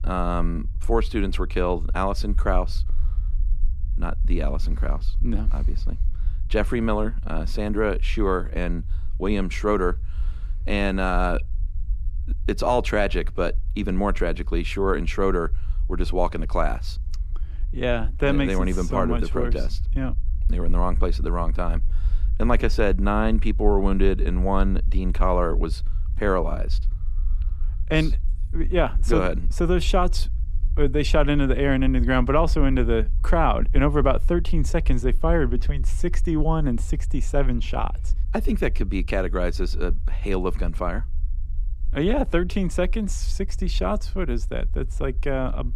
Um, four students were killed, Allison Krauss, not the Allison Krauss No. obviously. Jeffrey Miller, uh, Sandra Schuer, and William Schroeder. And uh, it's all tragic, but even more tragically, Sure and Schroeder were just walking to class. Yeah, that and makes they weren't it even so part of the worse. protest. Yeah, they were in the wrong place at the wrong time. And like I said, nine people were wounded, and one Dean Collar was paralyzed. And so, yeah, so, go ahead. So those shots. They shot into the air and into the ground, but also into the crowd. And over about 13 seconds, they fired between 61 and 67 shots. I think that could be categorized as a hail of gunfire. Uh, yeah, 13 seconds, 60 shots. What is that? That's like uh, a